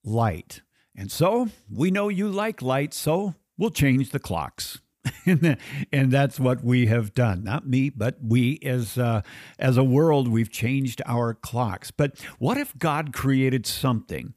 light. And so we know you like light, so we'll change the clocks. and that's what we have done. Not me, but we as a, as a world, we've changed our clocks. But what if God created something?